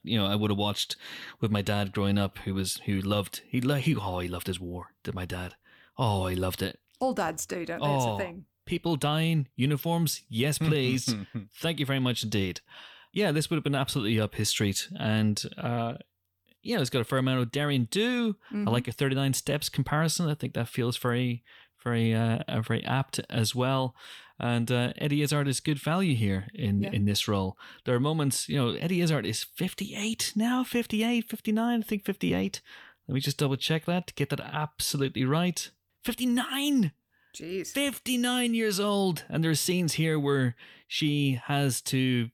you know, I would have watched with my dad growing up, who was, who loved, he, lo- he oh he loved his war, did my dad. Oh, I loved it. All dads do, don't oh, they? It's a thing. People dying, uniforms, yes, please. Thank you very much indeed. Yeah, this would have been absolutely up his street. And, uh, you yeah, know, it's got a fair amount of daring Do. Mm-hmm. I like a 39 steps comparison. I think that feels very, very, uh, very apt as well. And, uh, Eddie Izzard is good value here in yeah. in this role. There are moments, you know, Eddie Izzard is 58 now, 58, 59, I think 58. Let me just double check that to get that absolutely right. 59, Jeez, 59 years old. And there are scenes here where she has to